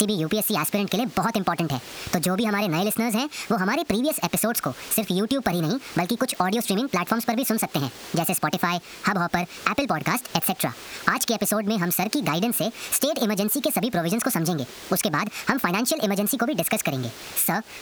भी UPSC aspirant के लिए बहुत इंपॉर्टेंट है तो जो भी हमारे नए लिसनर्स हैं वो हमारे प्रीवियस एपिसोड्स को सिर्फ यूट्यूब पर ही नहीं बल्कि कुछ ऑडियो स्ट्रीमिंग प्लेटफॉर्म्स पर भी सुन सकते हैं जैसे Spotify hub hopper Apple podcast etcetera आज के एपिसोड में हम सर की गाइडेंस से स्टेट इमरजेंसी के सभी प्रोविजंस को समझेंगे उसके बाद हम फाइनेंशियल इमरजेंसी को भी डिस्कस करेंगे सर